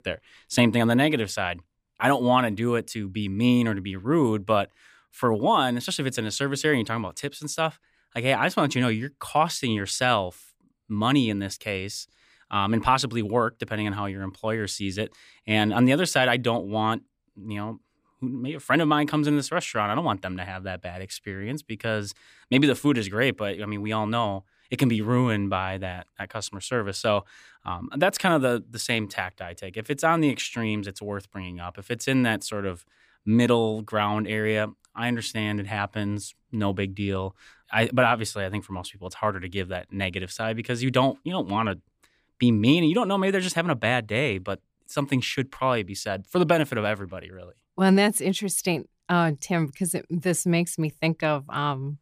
there. Same thing on the negative side. I don't want to do it to be mean or to be rude, but for one, especially if it's in a service area and you're talking about tips and stuff, like hey, I just want to let you to know you're costing yourself money in this case. Um, and possibly work depending on how your employer sees it. And on the other side, I don't want you know maybe a friend of mine comes into this restaurant. I don't want them to have that bad experience because maybe the food is great, but I mean we all know it can be ruined by that that customer service. So um, that's kind of the the same tact I take. If it's on the extremes, it's worth bringing up. If it's in that sort of middle ground area, I understand it happens. No big deal. I but obviously I think for most people it's harder to give that negative side because you don't you don't want to. Be mean, you don't know. Maybe they're just having a bad day, but something should probably be said for the benefit of everybody. Really. Well, and that's interesting, uh, Tim, because this makes me think of um,